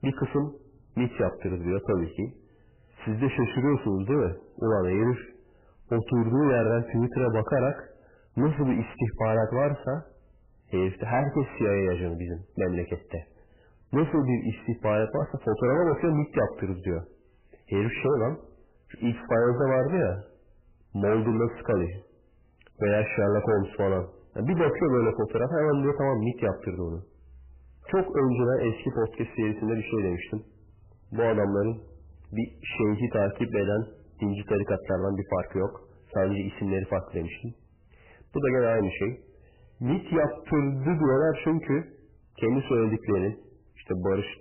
Bir kısım mit yaptırdı diyor tabii ki. Siz de şaşırıyorsunuz değil mi? Ulan herif oturduğu yerden Twitter'a bakarak nasıl bir istihbarat varsa herifte herkes siyaya yacını bizim memlekette. Nasıl bir istihbarat varsa fotoğrafa bakıyor mit yaptırdı diyor. Herif şey lan. Şu X-Files'da vardı ya. Mulder'la Scully veya Sherlock Holmes falan. bir bakıyor böyle fotoğrafa hemen diyor tamam mit yaptırdı onu. Çok önceden eski podcast serisinde bir şey demiştim. Bu adamların bir şeyhi takip eden dinci tarikatlardan bir farkı yok. Sadece isimleri farklı demiştim. Bu da gene aynı şey. Mit yaptırdı diyorlar çünkü kendi söylediklerinin işte